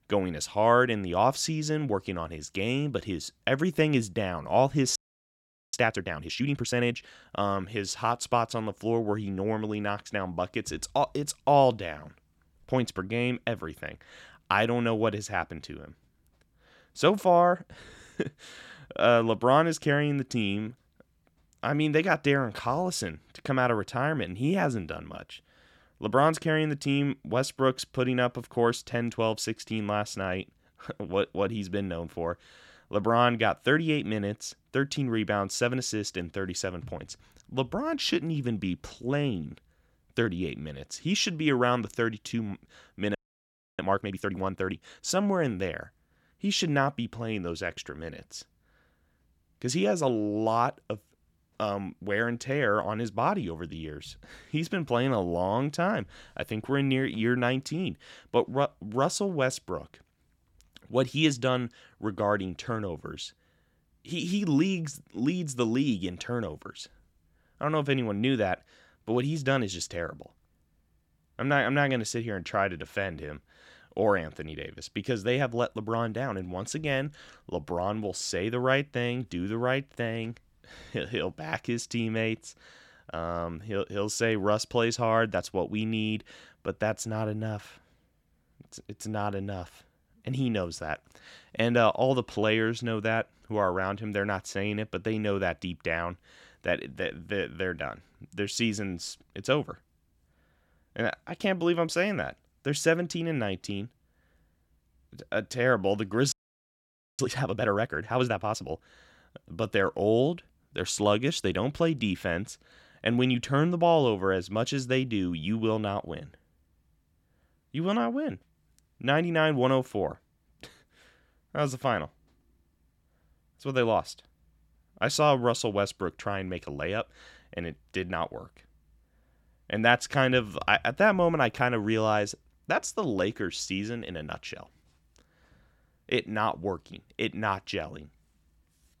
going as hard in the offseason, working on his game, but his everything is down. All his stats are down. His shooting percentage, um, his hot spots on the floor where he normally knocks down buckets. It's all it's all down. Points per game, everything. I don't know what has happened to him. So far, uh, LeBron is carrying the team. I mean, they got Darren Collison to come out of retirement and he hasn't done much. LeBron's carrying the team. Westbrook's putting up, of course, 10, 12, 16 last night. what what he's been known for. LeBron got 38 minutes, 13 rebounds, seven assists, and 37 points. LeBron shouldn't even be playing 38 minutes. He should be around the 32 minute mark, maybe 31, 30. Somewhere in there. He should not be playing those extra minutes. Because he has a lot of um, wear and tear on his body over the years he's been playing a long time I think we're in near year 19 but Ru- Russell Westbrook what he has done regarding turnovers he-, he leagues leads the league in turnovers I don't know if anyone knew that but what he's done is just terrible I'm not I'm not going to sit here and try to defend him or Anthony Davis because they have let LeBron down and once again LeBron will say the right thing do the right thing He'll back his teammates. Um, he'll, he'll say Russ plays hard. that's what we need. but that's not enough. It's, it's not enough. And he knows that. And uh, all the players know that who are around him. they're not saying it, but they know that deep down that they, they, they're done. Their seasons, it's over. And I can't believe I'm saying that. They're 17 and 19. Terrible. The Grizzlies have a better record. How is that possible? But they're old. They're sluggish. They don't play defense. And when you turn the ball over as much as they do, you will not win. You will not win. 99 104. that was the final. That's what they lost. I saw Russell Westbrook try and make a layup, and it did not work. And that's kind of, I, at that moment, I kind of realized that's the Lakers' season in a nutshell. It not working, it not gelling.